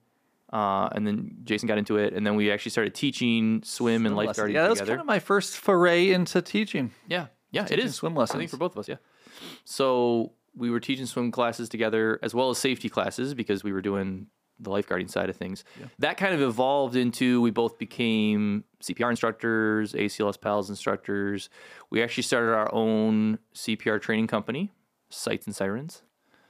uh, and then Jason got into it, and then we actually started teaching swim, swim and lifeguarding lessons. Yeah, that was kind of my first foray into teaching. Yeah, yeah, teaching it is. Swim lessons. I think for both of us, yeah. So we were teaching swim classes together as well as safety classes because we were doing. The lifeguarding side of things. Yeah. That kind of evolved into we both became CPR instructors, ACLS pals instructors. We actually started our own CPR training company, Sights and Sirens.